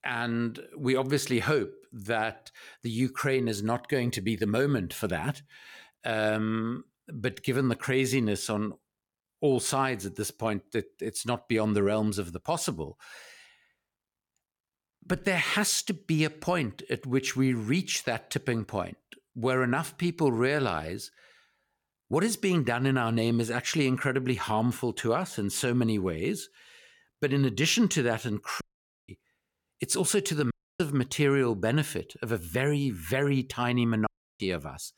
And we obviously hope that the Ukraine is not going to be the moment for that. Um, but given the craziness, on all sides at this point, that it's not beyond the realms of the possible. But there has to be a point at which we reach that tipping point where enough people realize what is being done in our name is actually incredibly harmful to us in so many ways. But in addition to that, and crucially, it's also to the massive material benefit of a very very tiny minority of us